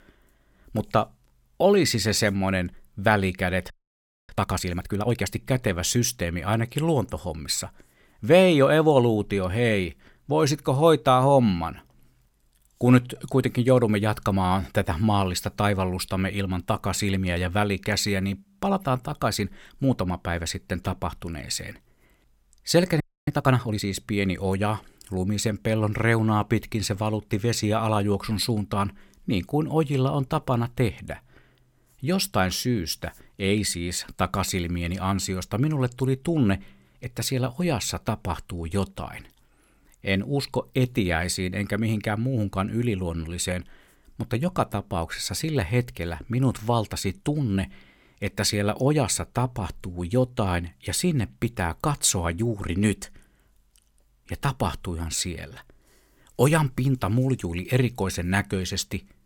Mutta olisi se semmoinen, välikädet, takasilmät, kyllä oikeasti kätevä systeemi ainakin luontohommissa. Vei jo evoluutio, hei, voisitko hoitaa homman? Kun nyt kuitenkin joudumme jatkamaan tätä maallista taivallustamme ilman takasilmiä ja välikäsiä, niin palataan takaisin muutama päivä sitten tapahtuneeseen. Selkäni takana oli siis pieni oja, lumisen pellon reunaa pitkin se valutti vesiä alajuoksun suuntaan, niin kuin ojilla on tapana tehdä. Jostain syystä, ei siis takasilmieni ansiosta, minulle tuli tunne, että siellä ojassa tapahtuu jotain. En usko etiäisiin enkä mihinkään muuhunkaan yliluonnolliseen, mutta joka tapauksessa sillä hetkellä minut valtasi tunne, että siellä ojassa tapahtuu jotain ja sinne pitää katsoa juuri nyt. Ja tapahtuihan siellä. Ojan pinta muljuili erikoisen näköisesti,